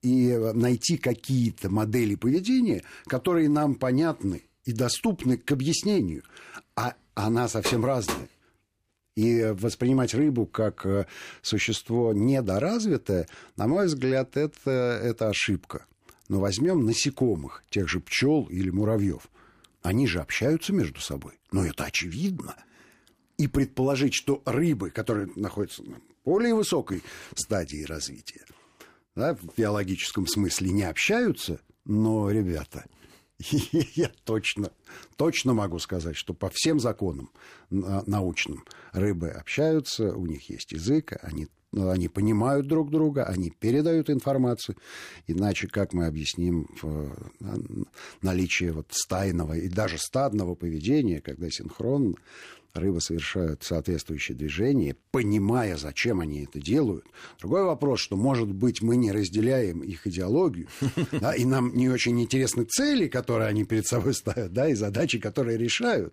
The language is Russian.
и найти какие-то модели поведения, которые нам понятны и доступны к объяснению, а она совсем разная. И воспринимать рыбу как существо недоразвитое, на мой взгляд, это, это ошибка. Но возьмем насекомых тех же пчел или муравьев. Они же общаются между собой. Но это очевидно. И предположить, что рыбы, которые находятся на более высокой стадии развития, да, в биологическом смысле не общаются. Но, ребята, я точно, точно могу сказать, что по всем законам научным рыбы общаются, у них есть язык, они... Они понимают друг друга, они передают информацию. Иначе как мы объясним наличие вот стайного и даже стадного поведения, когда синхронно рыбы совершают соответствующее движение, понимая, зачем они это делают. Другой вопрос, что, может быть, мы не разделяем их идеологию, да, и нам не очень интересны цели, которые они перед собой ставят, да, и задачи, которые